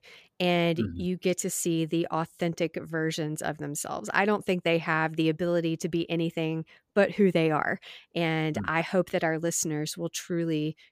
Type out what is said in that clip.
And mm-hmm. you get to see the authentic versions of themselves. I don't think they have the ability to be anything but who they are. And mm-hmm. I hope that our listeners will truly